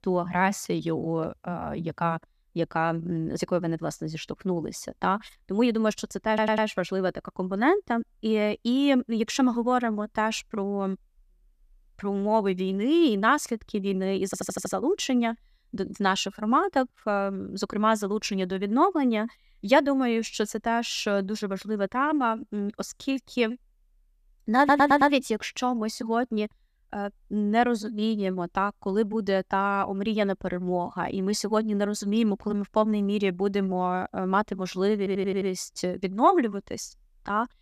ту агресію, яка яка з якою вони власне зіштовхнулися та тому я думаю, що це теж важлива така компонента. І, і якщо ми говоримо теж про, про умови війни і наслідки війни, і залучення до наших форматів, зокрема залучення до відновлення, я думаю, що це теж дуже важлива тема, оскільки навіть якщо ми сьогодні не розуміємо, так, коли буде та омріяна перемога, і ми сьогодні не розуміємо, коли ми в повній мірі будемо мати можливість відновлюватися.